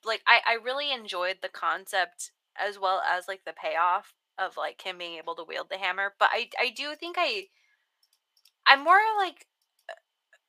like i i really enjoyed the concept as well as like the payoff of like him being able to wield the hammer but i i do think i i'm more like